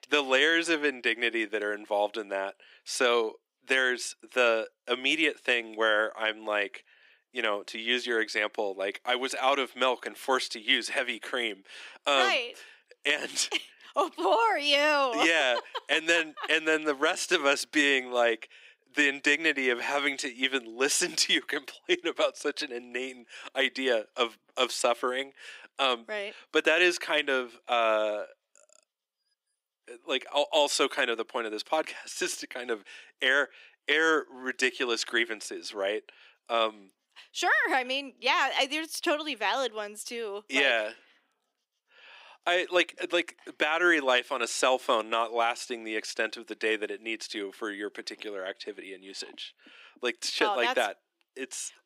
the layers of indignity that are involved in that. So there's the immediate thing where I'm like. You know, to use your example, like I was out of milk and forced to use heavy cream, um, right? And oh, poor you! yeah, and then and then the rest of us being like the indignity of having to even listen to you complain about such an innate idea of of suffering, um, right? But that is kind of uh, like also kind of the point of this podcast is to kind of air air ridiculous grievances, right? Um, Sure, I mean, yeah, I, there's totally valid ones too. Like, yeah, I like like battery life on a cell phone not lasting the extent of the day that it needs to for your particular activity and usage, like shit oh, like that. It's